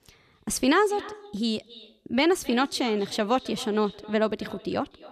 הספינה הזאת היא בין הספינות שנחשבות ישנות ולא בטיחותיות,